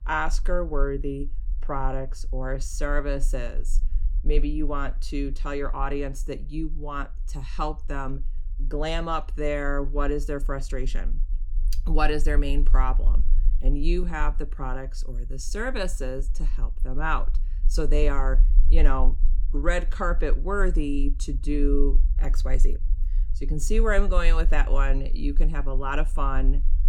oscar worthy products or services maybe you want to tell your audience that you want to help them glam up their what is their frustration what is their main problem and you have the products or the services to help them out so they are you know red carpet worthy to do xyz so you can see where i'm going with that one you can have a lot of fun